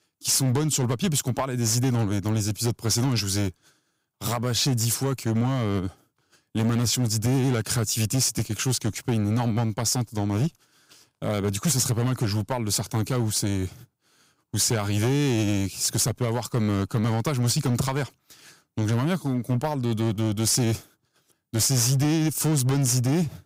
qui sont bonnes sur le papier, puisqu'on parlait des idées dans, le, dans les épisodes précédents, et je vous ai rabâché dix fois que moi, euh, l'émanation d'idées, la créativité, c'était quelque chose qui occupait une énorme bande passante dans ma vie. Euh, bah, du coup, ça serait pas mal que je vous parle de certains cas où c'est. Où c'est arrivé et ce que ça peut avoir comme, comme avantage, mais aussi comme travers. Donc, j'aimerais bien qu'on, qu'on parle de, de, de, de, ces, de ces idées, fausses bonnes idées,